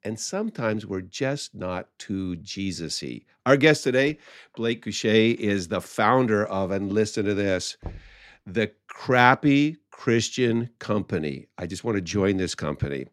and sometimes we're just not too Jesus y. Our guest today, Blake Couchet, is the founder of, and listen to this, the Crappy Christian Company. I just want to join this company.